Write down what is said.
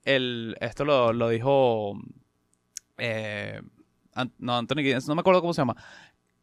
el. Esto lo, lo dijo. Eh, Ant, no, Anthony no me acuerdo cómo se llama.